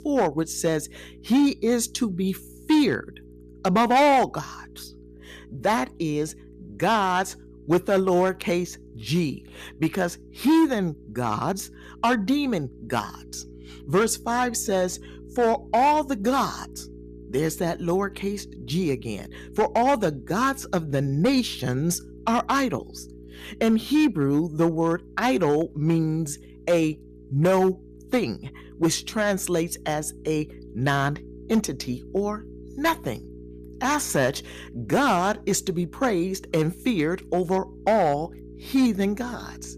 4, which says, He is to be feared above all gods. That is gods with a lowercase g, because heathen gods are demon gods. Verse 5 says, For all the gods, there's that lowercase g again, for all the gods of the nations are idols. In Hebrew, the word idol means a no thing, which translates as a non entity or nothing. As such, God is to be praised and feared over all heathen gods.